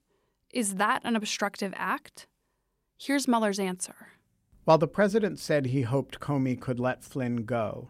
Is that an obstructive act? Here's Mueller's answer While the president said he hoped Comey could let Flynn go,